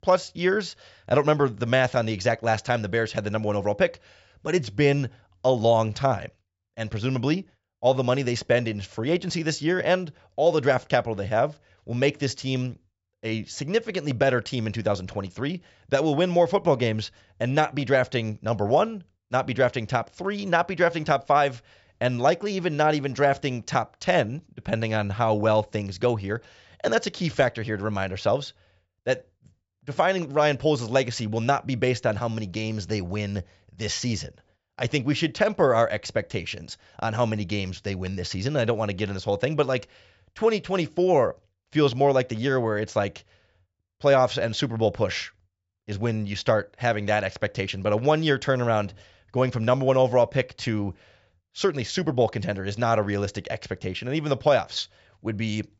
plus years? I don't remember the math on the exact last time the Bears had the number one overall pick, but it's been a long time. And presumably all the money they spend in free agency this year and all the draft capital they have will make this team a significantly better team in 2023 that will win more football games and not be drafting number one, not be drafting top three, not be drafting top five, and likely even not even drafting top ten, depending on how well things go here. And that's a key factor here to remind ourselves that defining Ryan Poles' legacy will not be based on how many games they win this season. I think we should temper our expectations on how many games they win this season. I don't want to get in this whole thing, but like 2024 feels more like the year where it's like playoffs and Super Bowl push is when you start having that expectation. But a one year turnaround going from number one overall pick to certainly Super Bowl contender is not a realistic expectation. And even the playoffs would be.